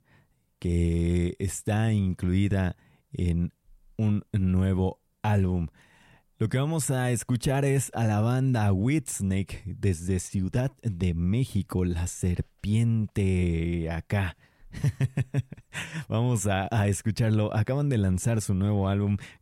que está incluida en un nuevo álbum. Lo que vamos a escuchar es a la banda Whitsnake desde Ciudad de México, La Serpiente Acá. Vamos a, a escucharlo. Acaban de lanzar su nuevo álbum